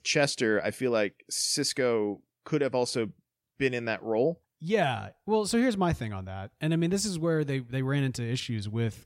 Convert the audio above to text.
Chester, I feel like Cisco could have also been in that role. Yeah, well, so here's my thing on that, and I mean, this is where they they ran into issues with